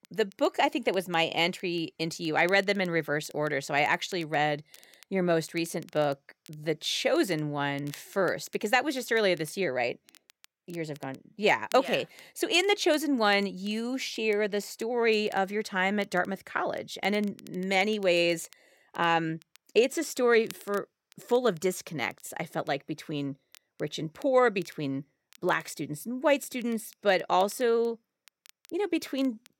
the book I think that was my entry into you. I read them in reverse order, so I actually read your most recent book the chosen one first because that was just earlier this year right years have gone yeah okay yeah. so in the chosen one you share the story of your time at dartmouth college and in many ways um, it's a story for full of disconnects i felt like between rich and poor between black students and white students but also you know between